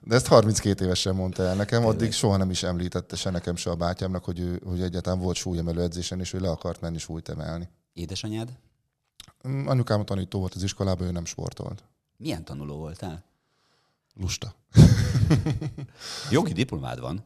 De ezt 32 évesen mondta el nekem, Te addig vagy. soha nem is említette se nekem, se a bátyámnak, hogy, hogy egyáltalán volt súlyemelő edzésen, és ő le akart menni és súlytemelni. Édesanyád? Anyukám tanító volt az iskolában, ő nem sportolt. Milyen tanuló voltál? Lusta. Jó diplomád van.